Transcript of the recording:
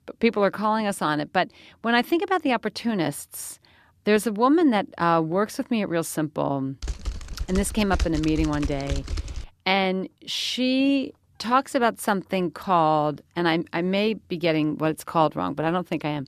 people are calling us on it but when i think about the opportunists there's a woman that uh, works with me at Real Simple, and this came up in a meeting one day, and she talks about something called, and I, I may be getting what it's called wrong, but I don't think I am,